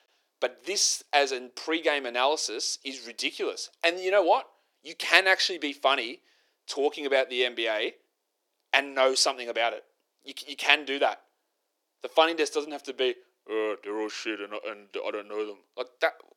But this as in pregame analysis is ridiculous. And you know what? You can actually be funny talking about the NBA and know something about it. You, you can do that. The funnyness doesn't have to be, oh, they're all shit and, and I don't know them. like that,